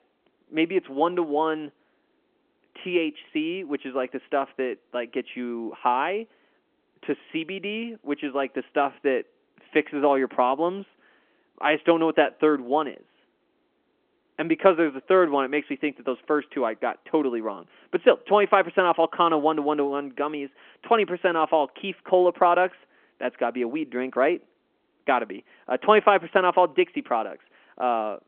maybe it's one to one THC, which is like the stuff that like gets you high, to CBD, which is like the stuff that fixes all your problems. I just don't know what that third one is. And because there's a third one, it makes me think that those first two I got totally wrong. But still, 25% off all Kana one to one to one gummies, twenty percent off all Keef Cola products. That's gotta be a weed drink, right? Gotta be twenty-five uh, percent off all Dixie products. Uh,